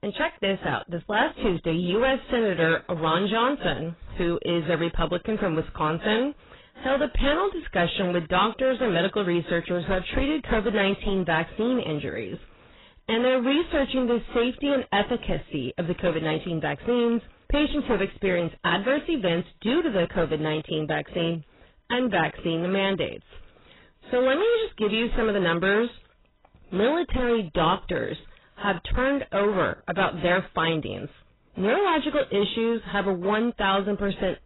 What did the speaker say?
And check this out. This last Tuesday, U.S. Senator Ron Johnson, who is a Republican from Wisconsin, held a panel discussion with doctors and medical researchers who have treated COVID 19 vaccine injuries. And they're researching the safety and efficacy of the COVID 19 vaccines, patients who have experienced adverse events due to the COVID 19 vaccine, and vaccine mandates. So, let me just give you some of the numbers. Military doctors have turned over about their findings. Neurological issues have a